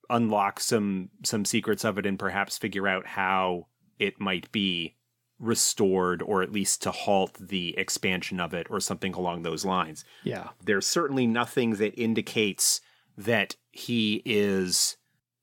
unlock some some secrets of it and perhaps figure out how it might be Restored, or at least to halt the expansion of it, or something along those lines. Yeah, there's certainly nothing that indicates that he is